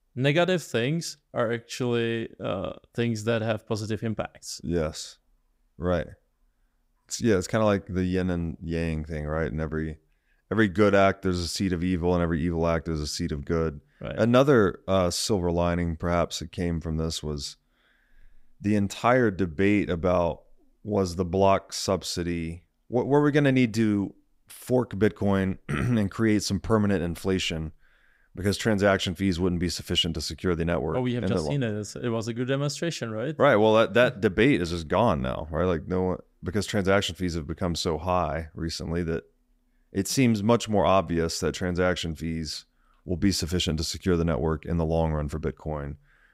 negative things are actually uh, things that have positive impacts yes right it's, yeah it's kind of like the yin and yang thing right and every every good act there's a seed of evil and every evil act there's a seed of good right. another uh, silver lining perhaps that came from this was the entire debate about was the block subsidy what were we going to need to fork bitcoin and create some permanent inflation because transaction fees wouldn't be sufficient to secure the network. Oh, we have just long- seen it. It was a good demonstration, right? Right. Well, that that debate is just gone now, right? Like no one, because transaction fees have become so high recently that it seems much more obvious that transaction fees will be sufficient to secure the network in the long run for Bitcoin.